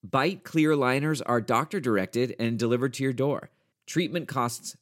Bite clear liners are doctor directed and delivered to your door. Treatment costs